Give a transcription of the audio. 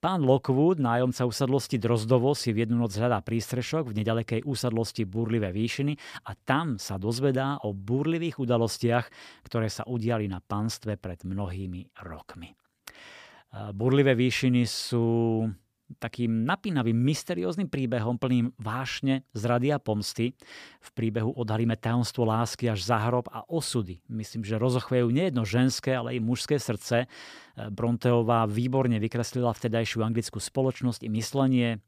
Pán Lockwood, nájomca úsadlosti Drozdovo si v jednu noc hľadá prístrešok v nedalekej usadlosti Burlivé výšiny a tam sa dozvedá o burlivých udalostiach, ktoré sa udiali na panstve pred mnohými rokmi. Burlivé výšiny sú... Takým napínavým, mysterióznym príbehom plným vášne, zrady a pomsty. V príbehu odhalíme tajomstvo lásky až za hrob a osudy. Myslím, že nie jedno ženské, ale i mužské srdce. Bronteová výborne vykreslila vtedajšiu anglickú spoločnosť i myslenie,